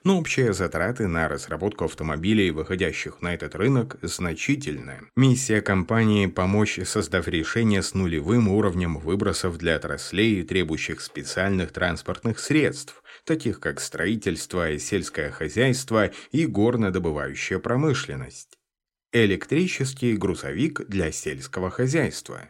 Но общие затраты на разработку автомобилей, выходящих на этот рынок, значительная. Миссия компании – помочь, создав решение с нулевым уровнем выбросов для отраслей, требующих специальных транспортных средств, таких как строительство, и сельское хозяйство и горнодобывающая промышленность. Электрический грузовик для сельского хозяйства.